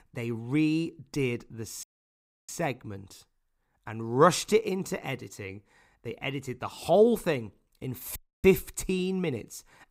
they redid the segment and rushed it into editing. They edited the whole thing in fifteen minutes